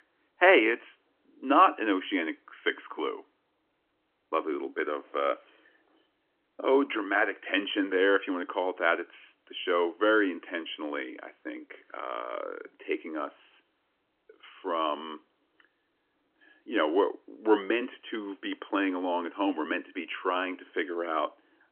Hey, it's not an Oceanic Six clue. Lovely little bit of uh oh dramatic tension there, if you want to call it that. It's the show very intentionally, I think, uh taking us from you know, we're we're meant to be playing along at home. We're meant to be trying to figure out